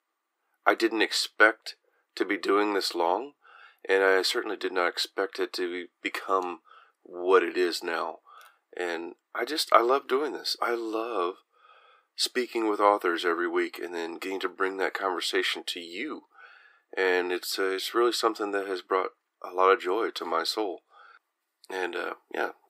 I didn't expect to be doing this long, and I certainly did not expect it to become what it is now, and. I just I love doing this. I love speaking with authors every week, and then getting to bring that conversation to you. And it's uh, it's really something that has brought a lot of joy to my soul. And uh, yeah,